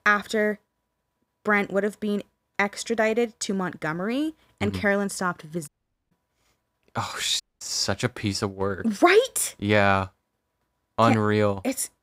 after Brent would have been extradited to Montgomery and mm-hmm. Carolyn stopped visiting Oh, she's such a piece of work. Right? Yeah. Unreal. It's